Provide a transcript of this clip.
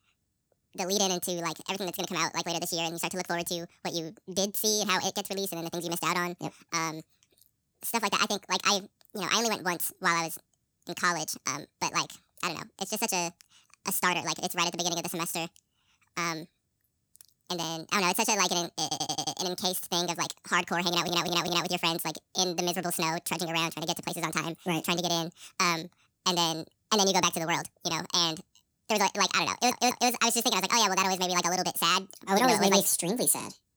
the lead-in into like everything that's going to come out like later this year and you start to look forward to what you did see and how it gets released and then the things you missed out on yep. um stuff like that I think like I you know I only went once while I was in college um but like I don't know it's just such a a starter like it's right at the beginning of the semester um and then I don't know it's such a like an, an encased thing of like hardcore hanging out with your friends like in the miserable snow trudging around trying to get to places on time right. trying to get in um and then and then you go back to the world you know and there was always, like i don't know it was i was just thinking i was like oh yeah well that always made me like a little bit sad oh it always it was made like, me extremely sad